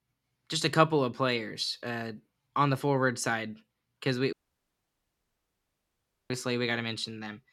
just a couple of players uh on the forward side because we obviously we gotta mention them